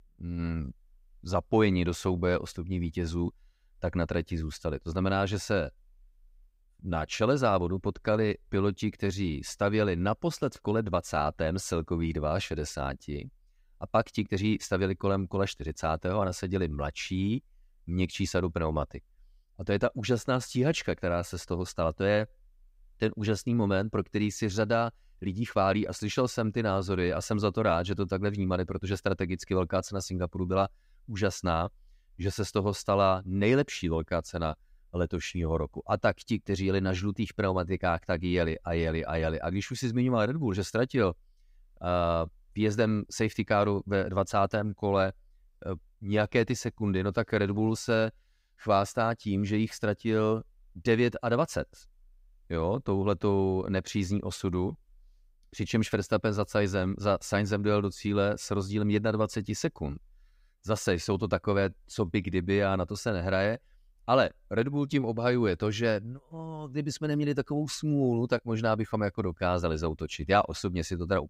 zapojeni do souboje o vítězů, tak na třetí zůstali. To znamená, že se na čele závodu potkali piloti, kteří stavěli naposled v kole 20. silkových 260. A pak ti, kteří stavěli kolem kola 40. a nasadili mladší, měkčí sadu pneumatik. A to je ta úžasná stíhačka, která se z toho stala. To je ten úžasný moment, pro který si řada lidí chválí a slyšel jsem ty názory a jsem za to rád, že to takhle vnímali, protože strategicky velká cena Singapuru byla úžasná, že se z toho stala nejlepší velká cena Letošního roku. A tak ti, kteří jeli na žlutých pneumatikách, tak jeli a jeli a jeli. A když už si zmiňoval Red Bull, že ztratil pízdem uh, safety caru ve 20. kole uh, nějaké ty sekundy, no tak Red Bull se chvástá tím, že jich ztratil 9 a 20. Jo, touhletou nepřízní osudu. Přičemž Verstappen za Sainzem za duel do cíle s rozdílem 21 sekund. Zase jsou to takové, co by kdyby, a na to se nehraje. Ale Red Bull tím obhajuje to, že no, kdybychom neměli takovou smůlu, tak možná bychom jako dokázali zautočit. Já osobně si to teda